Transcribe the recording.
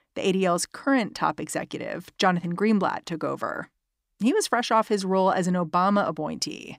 the ADL's current top executive, Jonathan Greenblatt, took over. He was fresh off his role as an Obama appointee,